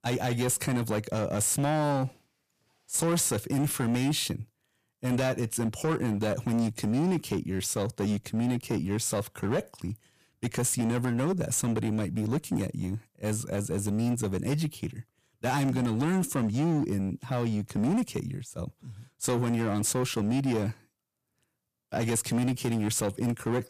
I, I guess, kind of like a, a small source of information. And that it's important that when you communicate yourself, that you communicate yourself correctly, because you never know that somebody might be looking at you as as, as a means of an educator. That I'm gonna learn from you in how you communicate yourself. Mm-hmm. So when you're on social media, I guess communicating yourself